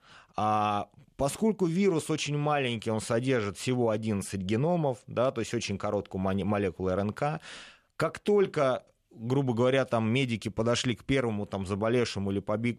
поскольку вирус очень маленький, он содержит всего 11 геномов, да, то есть очень короткую молекулу РНК, как только грубо говоря, там медики подошли к первому там заболевшему или поби-